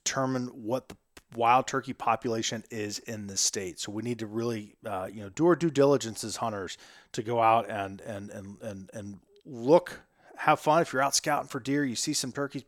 what the wild turkey population is in the state. So we need to really uh, you know do our due diligence as hunters to go out and and, and, and, and look have fun if you're out scouting for deer, you see some turkeys